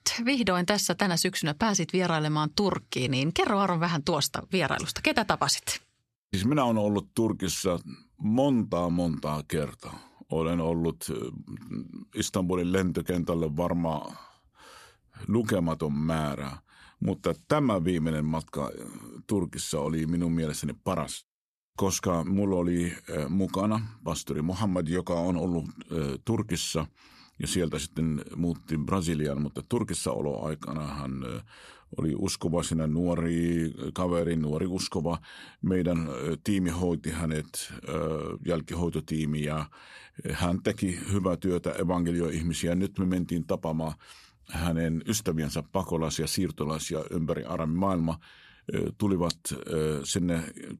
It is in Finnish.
vihdoin tässä tänä syksynä pääsit vierailemaan Turkkiin. Niin kerro Aaron vähän tuosta vierailusta. Ketä tapasit? Minä olen ollut Turkissa montaa montaa kertaa. Olen ollut Istanbulin lentokentälle varmaan lukematon määrä. Mutta tämä viimeinen matka Turkissa oli minun mielestäni paras, koska mulla oli mukana pastori Muhammad, joka on ollut Turkissa. Ja sieltä sitten muutti Brasilian, mutta Turkissa oloaikana hän oli uskova sinä nuori kaveri, nuori uskova. Meidän tiimi hoiti hänet, jälkihoitotiimi ja hän teki hyvää työtä evankelioihmisiä. Nyt me mentiin tapaamaan hänen ystäviensä pakolaisia, siirtolaisia ympäri arame maailma tulivat sinne